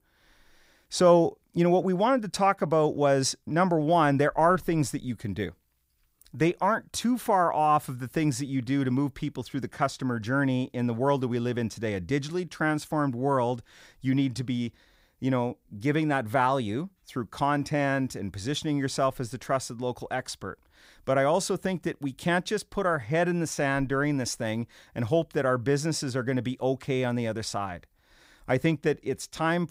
so, you know, what we wanted to talk about was number 1, there are things that you can do. They aren't too far off of the things that you do to move people through the customer journey in the world that we live in today, a digitally transformed world, you need to be, you know, giving that value through content and positioning yourself as the trusted local expert. But I also think that we can't just put our head in the sand during this thing and hope that our businesses are going to be okay on the other side. I think that it's time